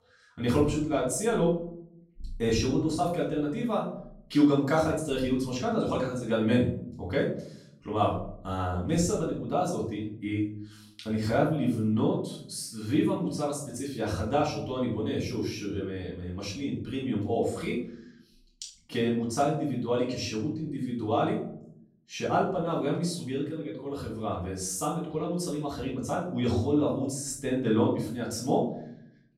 אני יכול פשוט להציע לו שירות נוסף כאלטרנטיבה, כי הוא גם ככה יצטרך ייעוץ משכנתה, אז הוא יכול לקחת את זה גם ממני, אוקיי? כלומר, המסר בנקודה הזאתי היא... אני חייב לבנות סביב המוצר הספציפי החדש, אותו אני בונה, שוב, משלים, פרימיום או הופכי, כמוצר אינדיבידואלי, כשירות אינדיבידואלי, שעל פניו, גם אם אני סוגר כרגע את כל החברה, ושם את כל המוצרים האחרים בצד, הוא יכול לרוץ stand alone בפני עצמו,